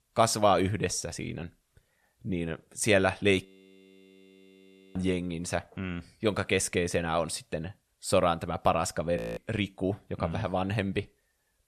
kasvaa yhdessä siinä, niin siellä leikkien oman jenginsä, mm. jonka keskeisenä on sitten Soraan tämä paras kaveri Riku, joka on mm. vähän vanhempi.